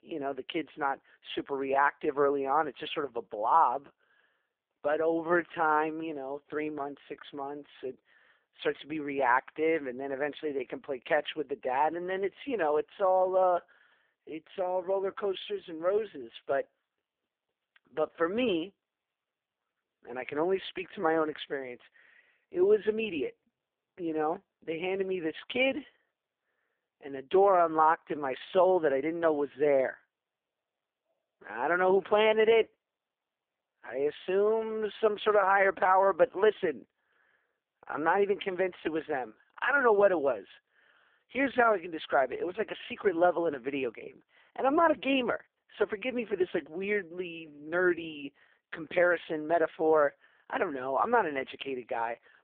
you know, the kid's not super reactive early on. it's just sort of a blob. but over time, you know, three months, six months, it, Starts to be reactive, and then eventually they can play catch with the dad, and then it's you know it's all uh, it's all roller coasters and roses. But but for me, and I can only speak to my own experience, it was immediate. You know, they handed me this kid, and a door unlocked in my soul that I didn't know was there. I don't know who planted it. I assume some sort of higher power, but listen i'm not even convinced it was them i don't know what it was here's how i can describe it it was like a secret level in a video game and i'm not a gamer so forgive me for this like weirdly nerdy comparison metaphor i don't know i'm not an educated guy